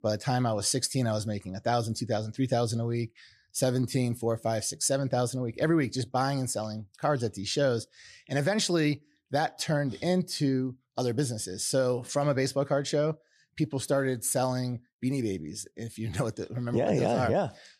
By the time I was 16, I was making a thousand, two thousand, three thousand a week. 17, 4, 5, 6, 7, 000 a week, every week, just buying and selling cards at these shows. And eventually that turned into other businesses. So from a baseball card show, people started selling beanie babies. If you know what the, remember? Yeah, those yeah, are. yeah.